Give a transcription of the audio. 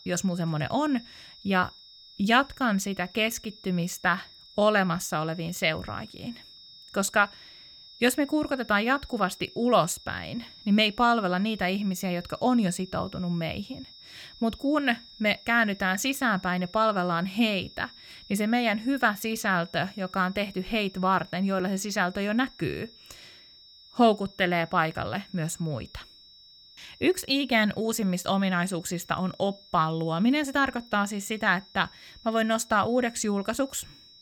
jos mun semmoinen on, ja jatkan sitä keskittymistä olemassa oleviin seuraajiin. Koska jos me kurkotetaan jatkuvasti ulospäin, niin me ei palvella niitä ihmisiä, jotka on jo sitoutunut meihin. Mutta kun me käännytään sisäänpäin ja palvellaan heitä, niin se meidän hyvä sisältö, joka on tehty heitä varten, joilla se sisältö jo näkyy, houkuttelee paikalle myös muita. Yksi IGN uusimmista ominaisuuksista on oppaan luominen. Se tarkoittaa siis sitä, että mä voin nostaa uudeksi julkaisuksi